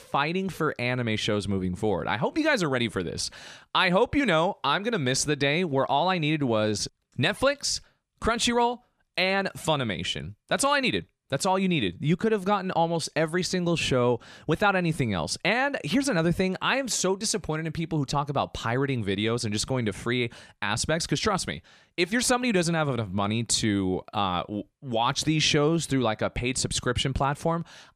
fighting for anime shows moving forward. I hope you guys are ready for this. I hope you know I'm going to miss the day where all I needed was Netflix, Crunchyroll, and Funimation. That's all I needed. That's all you needed. You could have gotten almost every single show without anything else. And here's another thing I am so disappointed in people who talk about pirating videos and just going to free aspects. Because trust me, if you're somebody who doesn't have enough money to uh, watch these shows through like a paid subscription platform,